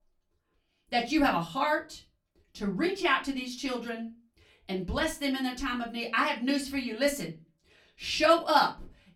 that you have a heart to reach out to these children and bless them in their time of need, I have news for you. Listen, show up